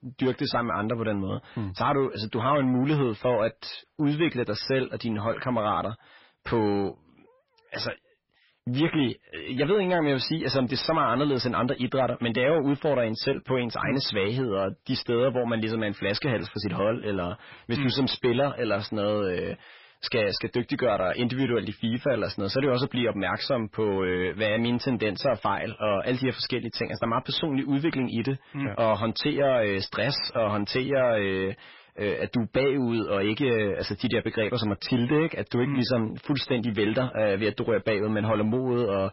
dyrke det sammen med andre på den måde. Mm. Så har du, altså, du har jo en mulighed for at udvikle dig selv og dine holdkammerater på, altså... Virkelig. Jeg ved ikke engang, om jeg vil sige, at altså, det er så meget anderledes end andre idrætter, men det er jo at udfordre en selv på ens mm. egne svagheder og de steder, hvor man ligesom er en flaskehals for sit hold, eller hvis mm. du som spiller eller sådan noget skal, skal dygtiggøre dig individuelt i FIFA, eller sådan noget, så er det jo også at blive opmærksom på, hvad er mine tendenser og fejl og alle de her forskellige ting. Altså, der er meget personlig udvikling i det, mm. og håndtere øh, stress og håndtere. Øh, at du er bagud og ikke, altså de der begreber som er til at du ikke mm. ligesom fuldstændig vælter uh, ved, at du rører bagud, men holder modet og,